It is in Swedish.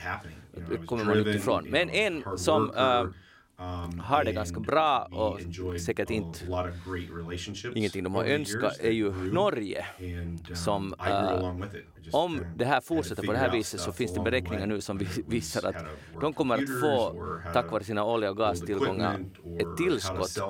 Det kommer man inte ifrån. Men en som äh, har det ganska bra och säkert inte, ingenting de har önskat är ju Norge som äh, om det här fortsätter på det här viset så finns det beräkningar nu som visar att de kommer att få, tack vare sina olja- och gastillgångar, ett tillskott